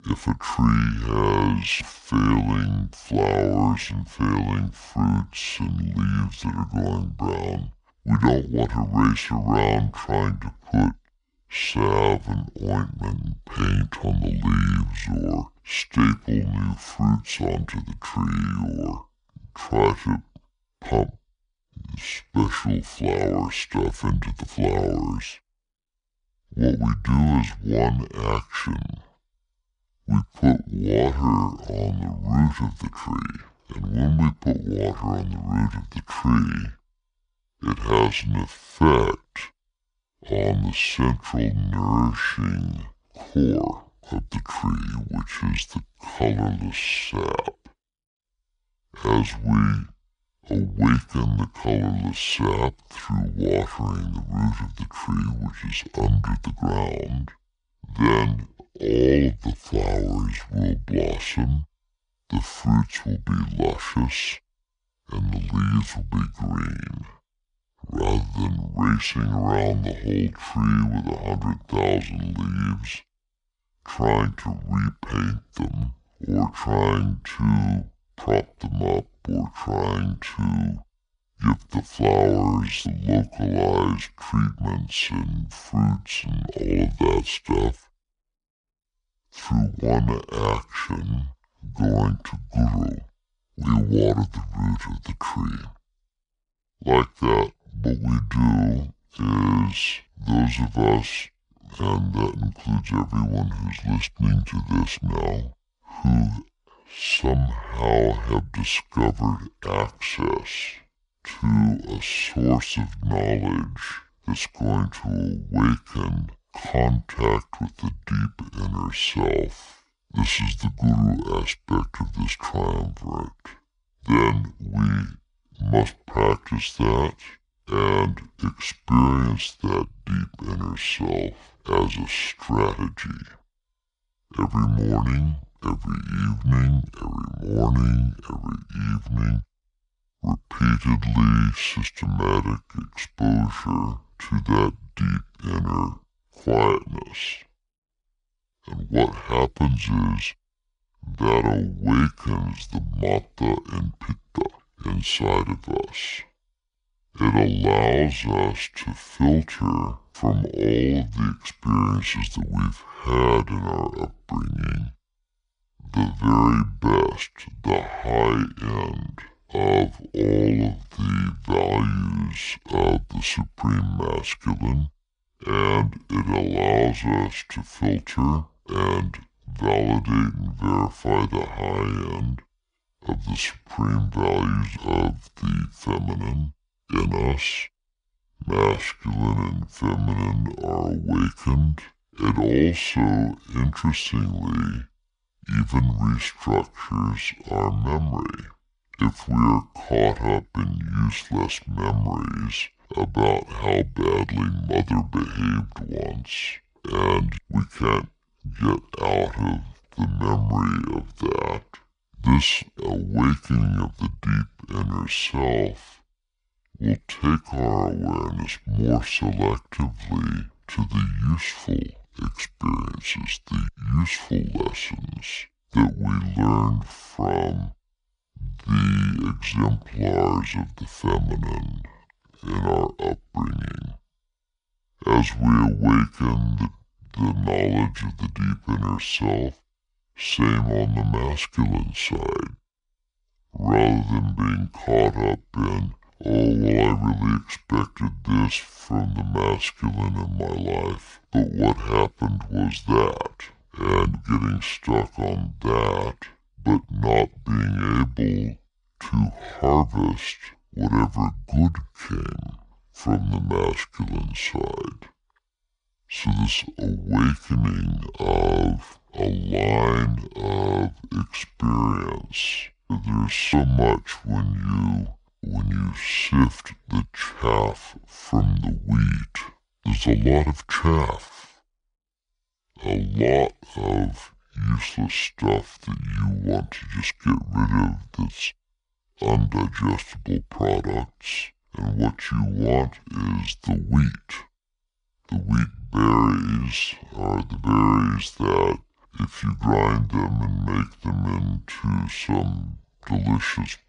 if a tree has failing flowers and failing fruits and leaves that are going brown we don't want to race around trying to put salve and ointment and paint on the leaves or staple new fruits onto the tree or try to pump special flower stuff into the flowers. What we do is one action. We put water on the root of the tree and when we put water on the root of the tree it has an effect on the central nourishing core of the tree which is the colorless sap. As we awaken the colorless sap through watering the root of the tree which is under the ground then all of the flowers will blossom, the fruits will be luscious, and the leaves will be green. Rather than racing around the whole tree with a hundred thousand leaves, trying to repaint them, or trying to prop them up, or trying to give the flowers the localized treatments and fruits and all of that stuff, through one action, going to Guru, we water the root of the tree. Like that, what we do is those of us, and that includes everyone who's listening to this now, who somehow have discovered access to a source of knowledge that's going to awaken contact with the deep inner self. This is the guru aspect of this triumvirate. Then we must practice that and experience that deep inner self as a strategy. Every morning, every evening, every morning, every evening, repeatedly systematic exposure to that deep inner quietness. And what happens is, that awakens the mata and pitta inside of us. It allows us to filter from all of the experiences that we've had in our upbringing the very best, the high end of all of the values of the supreme masculine. And it allows us to filter and validate and verify the high end of the supreme values of the feminine in us. Masculine and feminine are awakened. It also, interestingly, even restructures our memory if we are caught up in useless memories about how badly mother behaved once and we can't get out of the memory of that. this awakening of the deep inner self will take our awareness more selectively to the useful experiences the useful lessons that we learned from the exemplars of the feminine in our upbringing as we awaken the, the knowledge of the deep inner self same on the masculine side rather than being caught up in oh well i really expected this from the masculine in my life but what happened was that and getting stuck on that but not being able to harvest whatever good came from the masculine side so this awakening of a line of experience there's so much when you when you sift the chaff from the wheat there's a lot of chaff a lot of useless stuff that you want to just get rid of that's Undigestible products, and what you want is the wheat. The wheat berries are the berries that, if you grind them and make them into some delicious